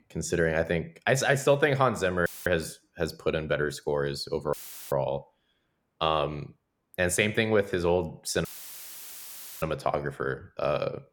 considering I think I, I still think Hans Zimmer has has put in better scores overall. Um, and same thing with his old cinematographer.